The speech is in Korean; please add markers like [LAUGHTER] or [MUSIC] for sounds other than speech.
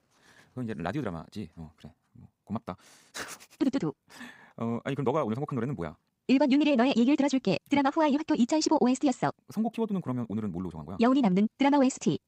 그건 이제 라디오 드라마지. 어, 그래, 뭐 고맙다. 뚜두뚜두. [LAUGHS] 어, 아니, 그럼 너가 오늘 선곡한 노래는 뭐야? 1번 윤미래의 너의 얘기를 들어줄게. 드라마 후아일 학교 2015 OST였어. 선곡 키워드는 그러면 오늘은 뭘로 정한 거야? 여운이 남는 드라마 OST,